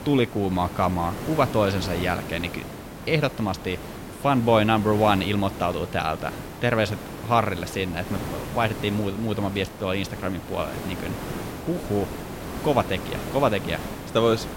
kamaa, kuva toisensa jälkeen, niin kuin ehdottomasti fanboy number one ilmoittautuu täältä. Terveiset Harrille sinne, että me vaihdettiin muutama viesti tuolla Instagramin puolella, että niin kuin, kova tekijä, kova tekijä. Sitä voisi